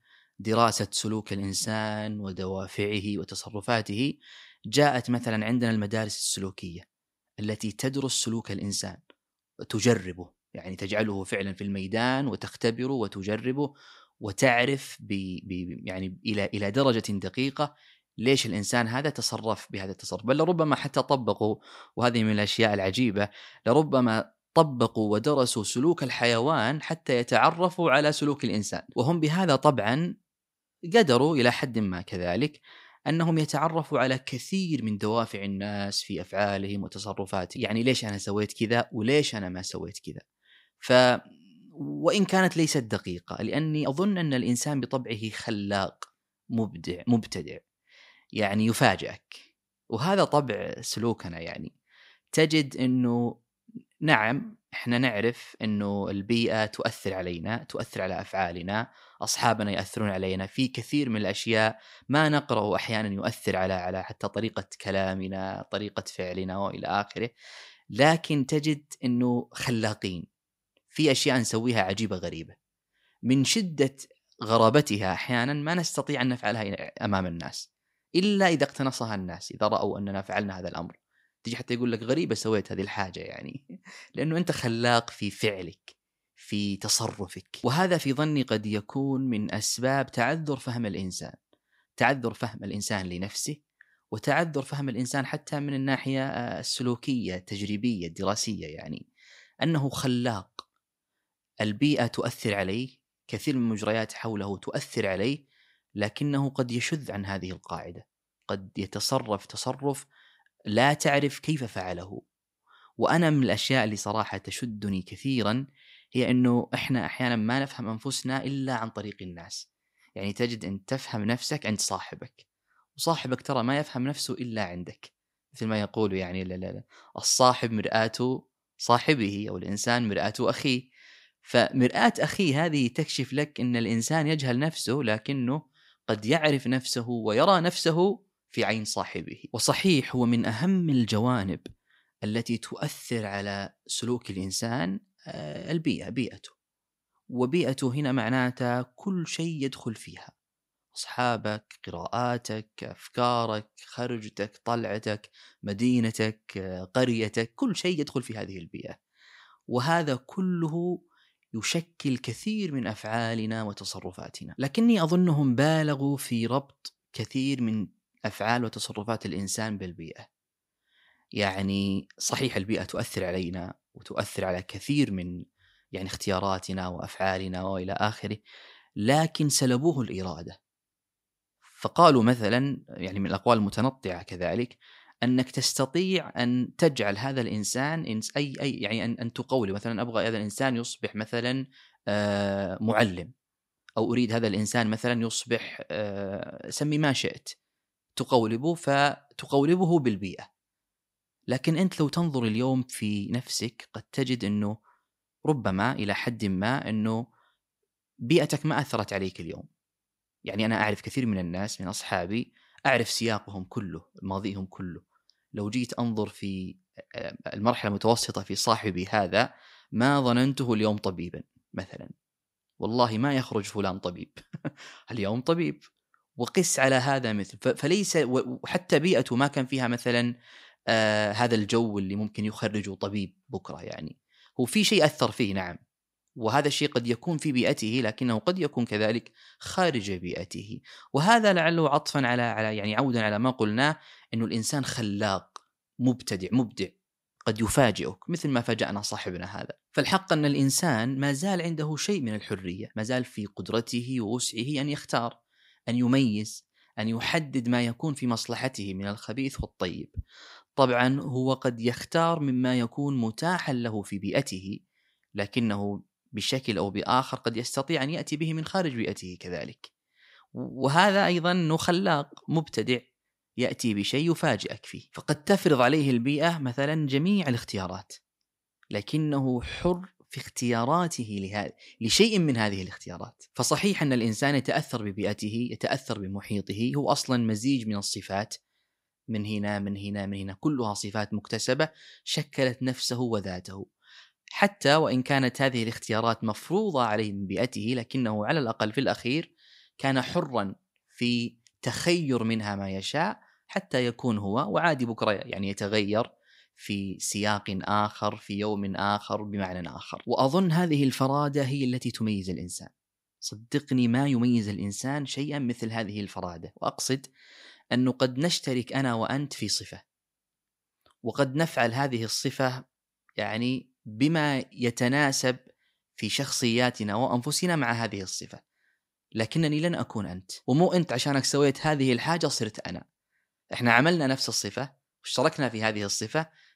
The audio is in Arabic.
دراسه سلوك الانسان ودوافعه وتصرفاته جاءت مثلا عندنا المدارس السلوكيه التي تدرس سلوك الانسان وتجربه يعني تجعله فعلا في الميدان وتختبره وتجربه وتعرف ب... ب يعني الى الى درجه دقيقه ليش الانسان هذا تصرف بهذا التصرف بل ربما حتى طبقوا وهذه من الاشياء العجيبه لربما طبقوا ودرسوا سلوك الحيوان حتى يتعرفوا على سلوك الانسان وهم بهذا طبعا قدروا الى حد ما كذلك انهم يتعرفوا على كثير من دوافع الناس في افعالهم وتصرفاتهم يعني ليش انا سويت كذا وليش انا ما سويت كذا ف وإن كانت ليست دقيقة، لأني أظن أن الإنسان بطبعه خلاق، مبدع، مبتدع، يعني يفاجئك، وهذا طبع سلوكنا يعني، تجد أنه نعم إحنا نعرف أنه البيئة تؤثر علينا، تؤثر على أفعالنا، أصحابنا يؤثرون علينا، في كثير من الأشياء ما نقرأه أحيانا يؤثر على على حتى طريقة كلامنا، طريقة فعلنا وإلى آخره، لكن تجد أنه خلاقين في أشياء نسويها عجيبة غريبة من شدة غرابتها أحيانا ما نستطيع أن نفعلها أمام الناس إلا إذا اقتنصها الناس إذا رأوا أننا فعلنا هذا الأمر تجي حتى يقول لك غريبة سويت هذه الحاجة يعني لأنه أنت خلاق في فعلك في تصرفك وهذا في ظني قد يكون من أسباب تعذر فهم الإنسان تعذر فهم الإنسان لنفسه وتعذر فهم الإنسان حتى من الناحية السلوكية التجريبية الدراسية يعني انه خلاق. البيئة تؤثر عليه، كثير من المجريات حوله تؤثر عليه، لكنه قد يشذ عن هذه القاعدة، قد يتصرف تصرف لا تعرف كيف فعله. وانا من الاشياء اللي صراحة تشدني كثيرا هي انه احنا احيانا ما نفهم انفسنا الا عن طريق الناس. يعني تجد ان تفهم نفسك عند صاحبك. وصاحبك ترى ما يفهم نفسه الا عندك. مثل ما يقول يعني لا لا لا. الصاحب مرآته صاحبه او الانسان مرآة اخيه. فمرآة اخيه هذه تكشف لك ان الانسان يجهل نفسه لكنه قد يعرف نفسه ويرى نفسه في عين صاحبه. وصحيح هو من اهم الجوانب التي تؤثر على سلوك الانسان البيئه بيئته. وبيئته هنا معناتها كل شيء يدخل فيها. أصحابك، قراءاتك، أفكارك، خرجتك، طلعتك، مدينتك، قريتك، كل شيء يدخل في هذه البيئة. وهذا كله يشكل كثير من أفعالنا وتصرفاتنا، لكني أظنهم بالغوا في ربط كثير من أفعال وتصرفات الإنسان بالبيئة. يعني صحيح البيئة تؤثر علينا وتؤثر على كثير من يعني اختياراتنا وأفعالنا وإلى آخره، لكن سلبوه الاراده فقالوا مثلا يعني من الأقوال المتنطعه كذلك انك تستطيع ان تجعل هذا الانسان إنس اي اي يعني ان ان تقول مثلا ابغى هذا الانسان يصبح مثلا آه معلم او اريد هذا الانسان مثلا يصبح آه سمي ما شئت تقولبه فتقولبه بالبيئه لكن انت لو تنظر اليوم في نفسك قد تجد انه ربما الى حد ما انه بيئتك ما أثرت عليك اليوم. يعني أنا أعرف كثير من الناس من أصحابي أعرف سياقهم كله، ماضيهم كله. لو جيت أنظر في المرحلة المتوسطة في صاحبي هذا، ما ظننته اليوم طبيباً مثلاً. والله ما يخرج فلان طبيب، اليوم طبيب. وقس على هذا مثل، فليس وحتى بيئته ما كان فيها مثلاً آه هذا الجو اللي ممكن يخرجه طبيب بكرة يعني. هو في شيء أثر فيه نعم. وهذا الشيء قد يكون في بيئته لكنه قد يكون كذلك خارج بيئته وهذا لعله عطفا على على يعني عودا على ما قلنا أن الانسان خلاق مبتدع مبدع قد يفاجئك مثل ما فاجانا صاحبنا هذا فالحق ان الانسان ما زال عنده شيء من الحريه ما زال في قدرته ووسعه ان يختار ان يميز ان يحدد ما يكون في مصلحته من الخبيث والطيب طبعا هو قد يختار مما يكون متاحا له في بيئته لكنه بشكل أو بآخر قد يستطيع أن يأتي به من خارج بيئته كذلك وهذا أيضا خلاق مبتدع يأتي بشيء يفاجئك فيه فقد تفرض عليه البيئة مثلا جميع الاختيارات لكنه حر في اختياراته لهذه لشيء من هذه الاختيارات فصحيح أن الإنسان يتأثر ببيئته يتأثر بمحيطه هو أصلا مزيج من الصفات من هنا من هنا من هنا كلها صفات مكتسبة شكلت نفسه وذاته حتى وان كانت هذه الاختيارات مفروضه عليه من بيئته، لكنه على الاقل في الاخير كان حرا في تخير منها ما يشاء حتى يكون هو وعادي بكره يعني يتغير في سياق اخر، في يوم اخر بمعنى اخر. واظن هذه الفراده هي التي تميز الانسان. صدقني ما يميز الانسان شيئا مثل هذه الفراده، واقصد انه قد نشترك انا وانت في صفه. وقد نفعل هذه الصفه يعني بما يتناسب في شخصياتنا وانفسنا مع هذه الصفه لكنني لن اكون انت، ومو انت عشانك سويت هذه الحاجه صرت انا. احنا عملنا نفس الصفه واشتركنا في هذه الصفه